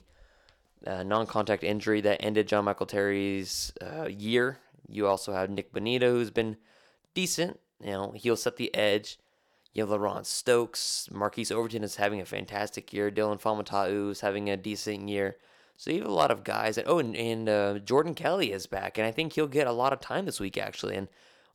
uh, non contact injury that ended John Michael Terry's uh, year. You also have Nick Benito, who's been decent. You know, he'll set the edge. You have LaRon Stokes. Marquise Overton is having a fantastic year. Dylan Falmatau is having a decent year. So you have a lot of guys. That, oh, and, and uh, Jordan Kelly is back. And I think he'll get a lot of time this week, actually. And